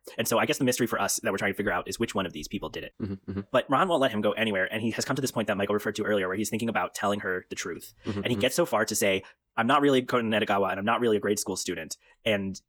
And so, I guess the mystery for us that we're trying to figure out is which one of these people did it. Mm-hmm, mm-hmm. But Ron won't let him go anywhere. And he has come to this point that Michael referred to earlier, where he's thinking about telling her the truth. Mm-hmm, and he mm-hmm. gets so far to say, I'm not really Kotan Edagawa, and I'm not really a grade school student. And